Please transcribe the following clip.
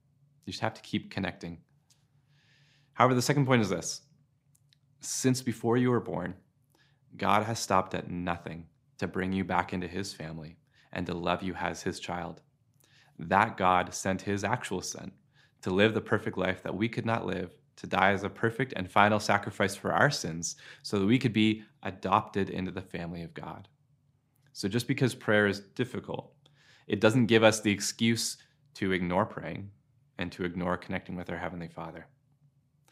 you just have to keep connecting. However, the second point is this. Since before you were born, God has stopped at nothing to bring you back into his family and to love you as his child. That God sent his actual son to live the perfect life that we could not live, to die as a perfect and final sacrifice for our sins so that we could be adopted into the family of God. So, just because prayer is difficult, it doesn't give us the excuse to ignore praying and to ignore connecting with our Heavenly Father.